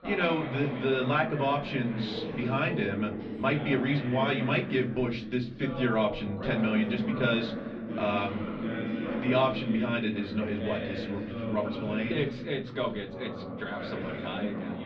you know the the lack of options behind him might be a reason why you might give Bush this fifth year option, ten million, just because. Um, the option behind it is is what is Robert Spillane? it's it's go get it's draft somebody high again